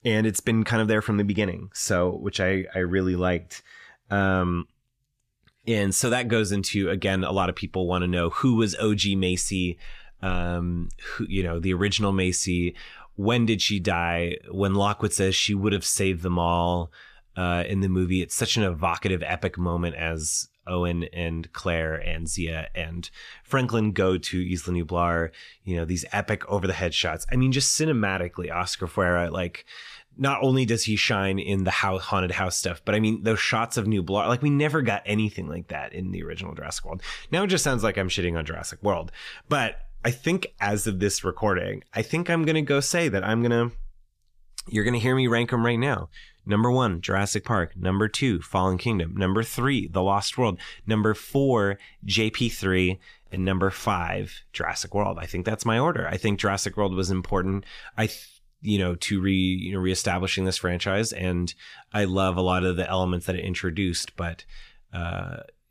and it's been kind of there from the beginning. So, which I, I really liked, um, and so that goes into again. A lot of people want to know who was OG Macy, um, who you know the original Macy. When did she die? When Lockwood says she would have saved them all uh, in the movie, it's such an evocative, epic moment as. Owen and Claire and Zia and Franklin go to Isla Nublar, you know, these epic over the head shots. I mean, just cinematically, Oscar Fuera, like, not only does he shine in the house, haunted house stuff, but I mean, those shots of Nublar, like, we never got anything like that in the original Jurassic World. Now it just sounds like I'm shitting on Jurassic World. But I think as of this recording, I think I'm gonna go say that I'm gonna you're going to hear me rank them right now. Number 1, Jurassic Park, number 2, Fallen Kingdom, number 3, The Lost World, number 4, JP3, and number 5, Jurassic World. I think that's my order. I think Jurassic World was important, I you know, to re, you know, reestablishing this franchise and I love a lot of the elements that it introduced, but